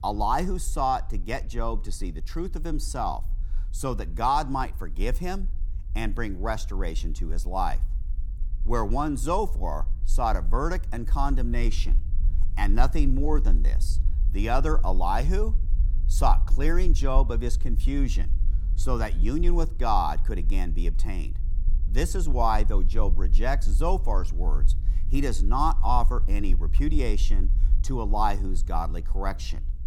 Elihu sought to get Job to see the truth of himself so that God might forgive him and bring restoration to his life. Where one Zophar sought a verdict and condemnation and nothing more than this, the other Elihu sought clearing Job of his confusion so that union with God could again be obtained. This is why, though Job rejects Zophar's words, he does not offer any repudiation to Elihu's godly correction.